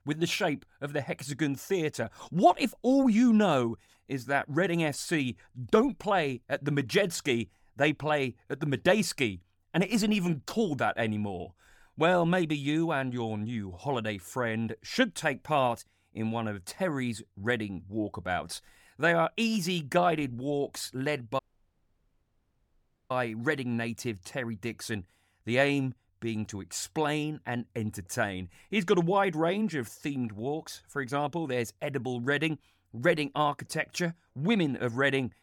with the shape of the Hexagon Theatre? What if all you know is that Reading SC don't play at the Majedski, they play at the Medeski, and it isn't even called that anymore? Well, maybe you and your new holiday friend should take part in one of Terry's Reading walkabouts. They are easy guided walks led by Reading native Terry Dixon, the aim being to explain and entertain. He's got a wide range of themed walks. For example, there's Edible Reading, Reading Architecture, Women of Reading,